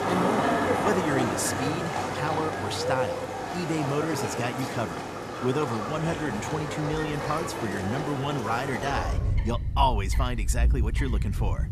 and more. Whether you're into speed, power, or style, eBay Motors has got you covered. With over 122 million parts for your number one ride or die, you'll always find exactly what you're looking for.